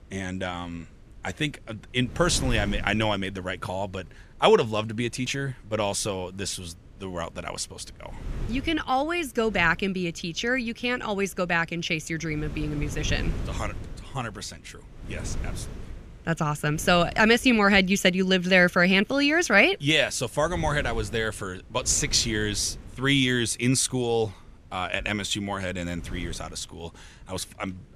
and um, I think in personally, I may, I know I made the right call, but I would have loved to be a teacher, but also this was the route that I was supposed to go. You can always go back and be a teacher. You can't always go back and chase your dream of being a musician. It's 100 percent true. Yes, absolutely. That's awesome. So I miss you Morehead. You said you lived there for a handful of years, right? Yeah, so Fargo Moorhead, I was there for about six years, three years in school. Uh, at MSU Moorhead, and then three years out of school, I was I'm,